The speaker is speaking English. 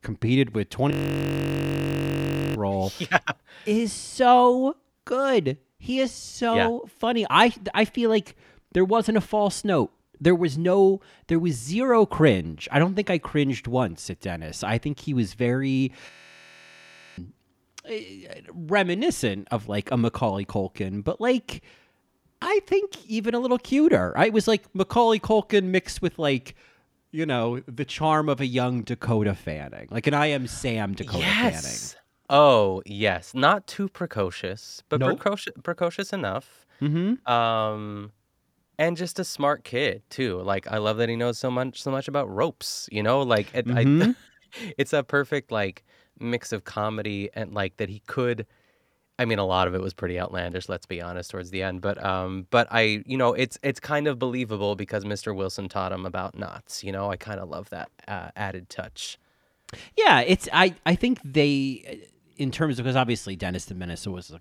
competed with 20,000 role yeah. is so good. He is so yeah. funny. I I feel like there wasn't a false note. There was no, there was zero cringe. I don't think I cringed once at Dennis. I think he was very, reminiscent of like a Macaulay Colkin, but like, I think even a little cuter. I was like Macaulay Colkin mixed with like, you know, the charm of a young Dakota Fanning. Like an I am Sam Dakota yes. Fanning. Oh, yes. Not too precocious, but nope. precocious, precocious enough. Mm-hmm. Um... And just a smart kid too. Like I love that he knows so much, so much about ropes. You know, like it, mm-hmm. I, it's a perfect like mix of comedy and like that he could. I mean, a lot of it was pretty outlandish. Let's be honest towards the end, but um, but I, you know, it's it's kind of believable because Mr. Wilson taught him about knots. You know, I kind of love that uh, added touch. Yeah, it's I. I think they in terms of because obviously dennis the menace was a,